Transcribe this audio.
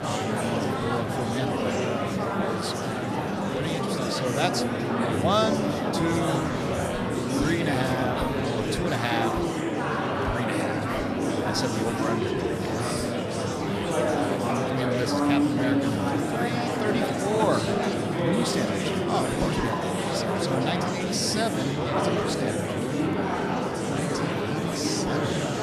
um, and you know, go on full mantle, but um, it was um, pretty interesting. So that's one, two, three and a half, or two and a half, three and a half. And I set the over under three and a half. Oh boy. All right. Number three on the list is Captain America, number 334, the newsstand edition. Oh, of course we have to look this up. So in 1987, what was the newsstand look doing?